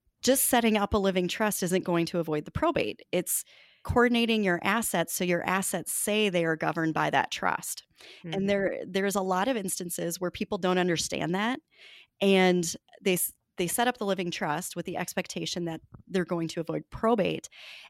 just setting up a living trust isn't going to avoid the probate it's Coordinating your assets. So your assets say they are governed by that trust. Mm-hmm. And there, there's a lot of instances where people don't understand that. And they, they set up the living trust with the expectation that they're going to avoid probate.